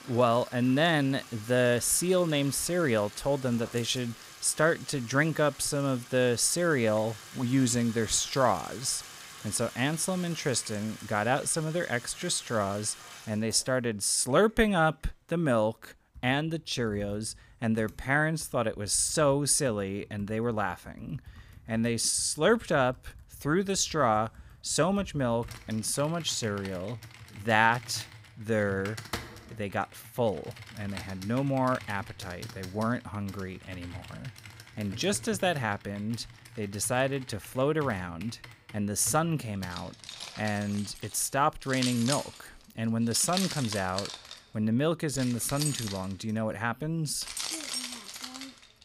Get gobble. Well, and then the seal named Cereal told them that they should start to drink up some of the cereal using their straws. And so Anselm and Tristan got out some of their extra straws and they started slurping up the milk and the Cheerios, and their parents thought it was so silly and they were laughing. And they slurped up through the straw so much milk and so much cereal that there, they got full, and they had no more appetite. They weren't hungry anymore. And just as that happened, they decided to float around, and the sun came out, and it stopped raining milk. And when the sun comes out, when the milk is in the sun too long, do you know what happens?